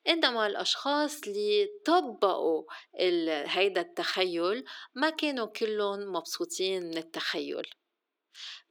عندما الاشخاص اللي طبقوا هيدا التخيل ما كانوا كلهم مبسوطين من التخيل